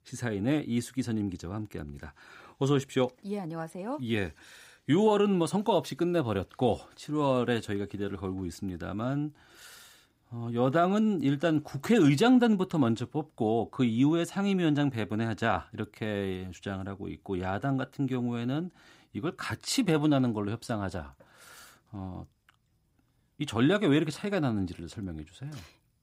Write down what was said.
시사인의 이수기 선임 기자와 함께 합니다. 어서 오십시오. 예, 안녕하세요. 예. 6월은 뭐 성과 없이 끝내 버렸고 7월에 저희가 기대를 걸고 있습니다만 어 여당은 일단 국회 의장단부터 먼저 뽑고 그 이후에 상임위 원장 배분해 하자. 이렇게 주장을 하고 있고 야당 같은 경우에는 이걸 같이 배분하는 걸로 협상하자. 어이 전략에 왜 이렇게 차이가 나는지를 설명해 주세요.